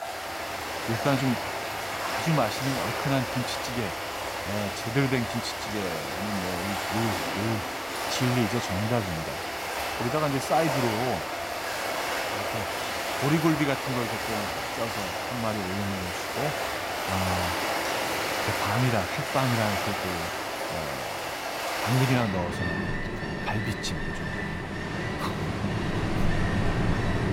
일단, 좀, 아주 맛있는 얼큰한 김치찌개, 에, 제대로 된 김치찌개는 뭐, 늘, 늘 진리자 정답입니다. 거기다가 이제 사이드로, 뭐, 이렇게 보리골비 같은 걸 이렇게 또 쪄서 한 마리 올려놓으시고, 어, 이렇게 밤이랑, 햇밤이랑 이렇게 그, 어, 당근이나 넣어서 만든 그 갈비찜 요 정도는